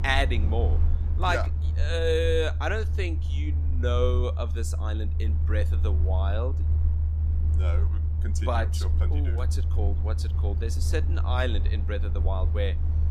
adding more like, yeah. uh, I don't think you know of this island in Breath of the Wild. No, continue, but continue. Sure what's it called? What's it called? There's a certain island in Breath of the Wild where